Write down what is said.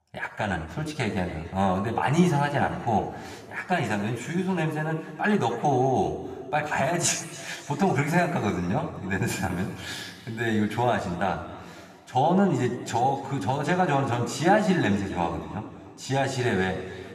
약간은 솔직히 얘기하면. 어 근데 많이 이상하진 않고 약간 이상. 하죠 주유소 냄새는 빨리 넣고 빨리 가야지. 보통 그렇게 생각하거든요. 이 냄새라면. 근데 이걸 좋아하신다. 저는 이제 저그저 그 저, 제가 좋아하는 저 지하실 냄새 좋아하거든요. 지하실에 왜